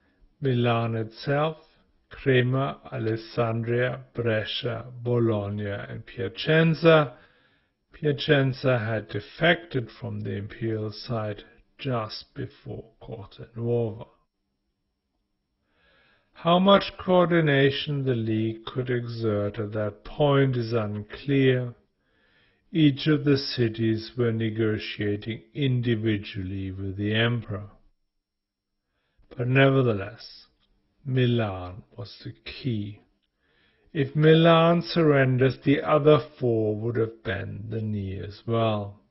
Milan itself, Crema, Alessandria, Brescia, Bologna, and Piacenza. Piacenza had defected from the Imperial side just before Corte Nuova. How much coordination the League could exert at that point is unclear. Each of the cities were negotiating individually with the Emperor. But nevertheless, Milan was the key. If Milan surrenders, the other four would have bent the knee as well.